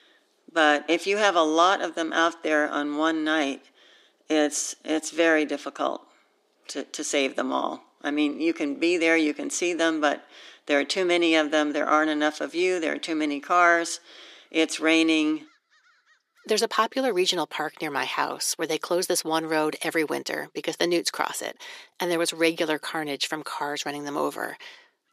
But if you have a lot of them out there on one night, it's, it's very difficult to, to save them all. I mean, you can be there, you can see them, but there are too many of them. There aren't enough of you. There are too many cars. It's raining. There's a popular regional park near my house where they close this one road every winter because the newts cross it, and there was regular carnage from cars running them over.